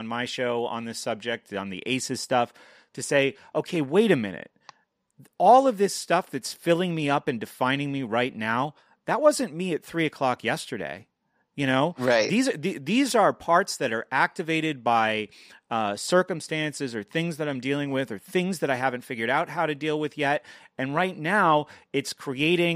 my show on this subject on the aces stuff to say okay wait a minute all of this stuff that's filling me up and defining me right now that wasn't me at three o'clock yesterday you know right these are th- these are parts that are activated by uh circumstances or things that I'm dealing with or things that I haven't figured out how to deal with yet, and right now it's